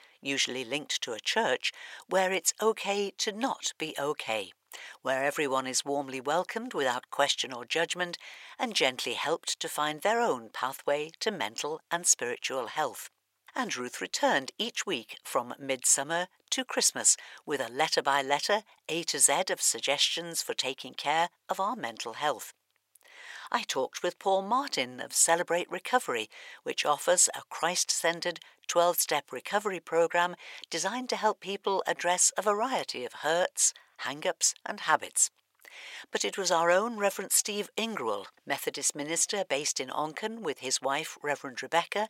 usually linked to a church where it's o okay k to not be o okay, k where everyone is warmly welcomed without question or judgment and gently helped to find their own pathway to mental and spiritual health. and ruth returned each week from midsummer to christmas with a letter by letter a to z of suggestions for taking care of our mental health. I talked with Paul Martin of Celebrate Recovery which offers a Christ-centered 12-step recovery program designed to help people address a variety of hurts hang-ups and habits but it was our own reverend Steve Ingruel Methodist minister based in Onken with his wife reverend Rebecca